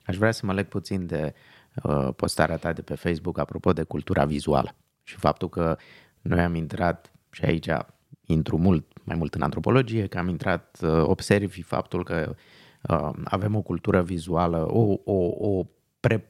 Aș vrea să mă leg puțin de uh, postarea ta de pe Facebook, apropo de cultura vizuală. Și faptul că noi am intrat, și aici intru mult, mai mult în antropologie, că am intrat uh, observi faptul că uh, avem o cultură vizuală, o, o, o